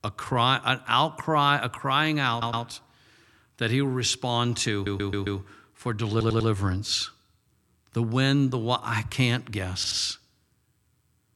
a cry, an outcry, a crying out that He will respond to for deliverance. The when, the what, I can't guess.